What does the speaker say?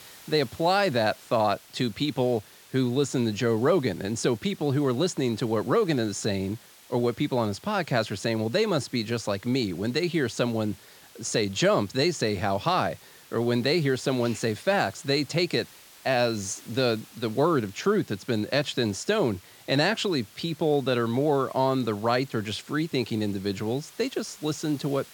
they apply that thought to people who listen to Joe Rogan and so people who are listening to what Rogan is saying or what people on his podcast are saying well they must be just like me when they hear someone say jump they say how high or when they hear someone say facts they take it as the, the word of truth that's been etched in stone. and actually people that are more on the right or just free-thinking individuals, they just listen to what